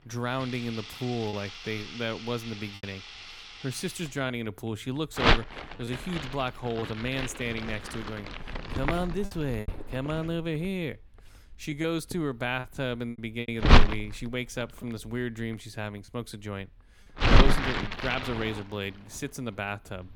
drowning in the pool, like they that it was in the beginning her sister's drowning in a pool she looks over there's a huge black hole with a man standing next to it going come on this way come on over here she goes to her bathtub in the beginning of the movie she wakes up from this weird dream she's having smokes a joint goes into grabs a razor blade sits in the bathtub